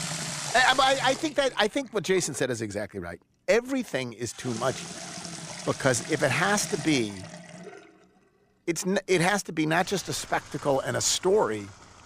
I, I, I think that I think what Jason said is exactly right. Everything is too much now because if it has to be. It's, it has to be not just a spectacle and a story.